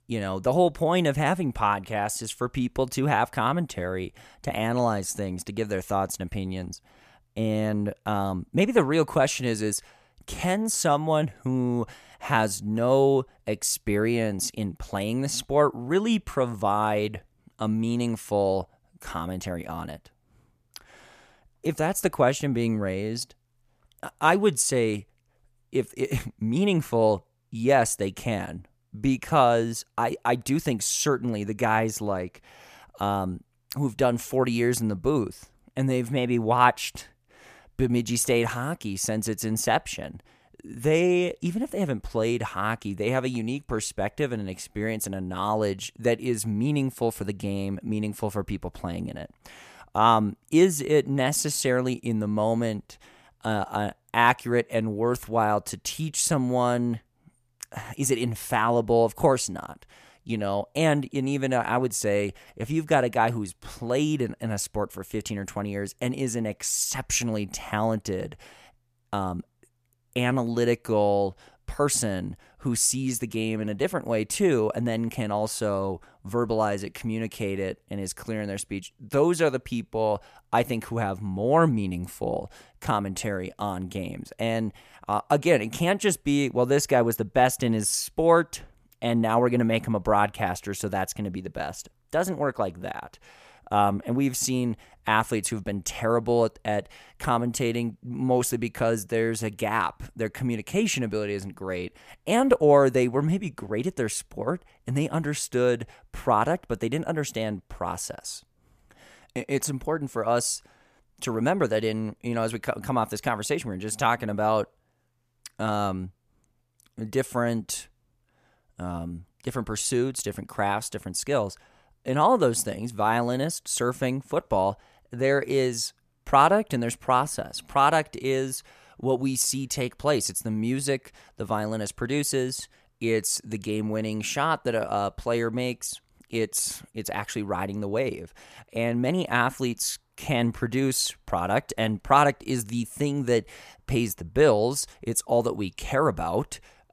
you know the whole point of having podcasts is for people to have commentary to analyze things, to give their thoughts and opinions, and um, maybe the real question is is can someone who has no experience in playing the sport really provide a meaningful commentary on it? if that's the question being raised i would say if, if meaningful yes they can because I, I do think certainly the guys like um, who've done 40 years in the booth and they've maybe watched bemidji state hockey since its inception they even if they haven't played hockey they have a unique perspective and an experience and a knowledge that is meaningful for the game meaningful for people playing in it um, is it necessarily in the moment uh, uh, accurate and worthwhile to teach someone is it infallible of course not you know and even uh, i would say if you've got a guy who's played in, in a sport for 15 or 20 years and is an exceptionally talented um, analytical person who sees the game in a different way too, and then can also verbalize it, communicate it, and is clear in their speech. Those are the people, I think, who have more meaningful commentary on games. And uh, again, it can't just be, well, this guy was the best in his sport, and now we're gonna make him a broadcaster, so that's gonna be the best. Doesn't work like that. Um, and we've seen athletes who've been terrible at, at commentating mostly because there's a gap their communication ability isn't great and or they were maybe great at their sport and they understood product but they didn't understand process it's important for us to remember that in you know as we come off this conversation we we're just talking about um, different um, different pursuits different crafts different skills in all of those things, violinist, surfing, football, there is product and there's process. Product is what we see take place. It's the music the violinist produces. It's the game-winning shot that a, a player makes. It's, it's actually riding the wave. And many athletes can produce product, and product is the thing that pays the bills. It's all that we care about